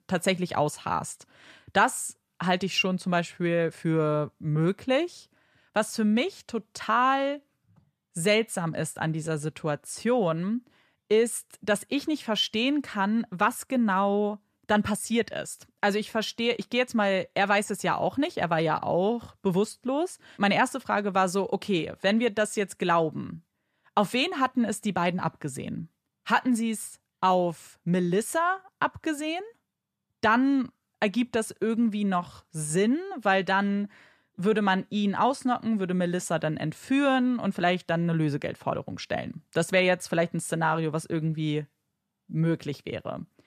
tatsächlich ausharst. Das halte ich schon zum Beispiel für möglich. Was für mich total seltsam ist an dieser Situation, ist, dass ich nicht verstehen kann, was genau. Dann passiert ist. Also ich verstehe, ich gehe jetzt mal, er weiß es ja auch nicht, er war ja auch bewusstlos. Meine erste Frage war so, okay, wenn wir das jetzt glauben, auf wen hatten es die beiden abgesehen? Hatten sie es auf Melissa abgesehen? Dann ergibt das irgendwie noch Sinn, weil dann würde man ihn ausnocken, würde Melissa dann entführen und vielleicht dann eine Lösegeldforderung stellen. Das wäre jetzt vielleicht ein Szenario, was irgendwie möglich wäre.